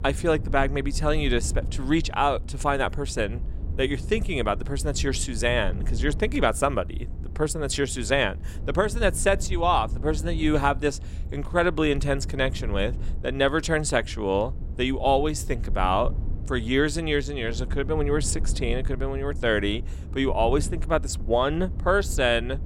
I feel like the bag may be telling you to spe- to reach out to find that person. That you're thinking about, the person that's your Suzanne, because you're thinking about somebody, the person that's your Suzanne, the person that sets you off, the person that you have this incredibly intense connection with, that never turned sexual, that you always think about for years and years and years. It could have been when you were 16, it could have been when you were 30, but you always think about this one person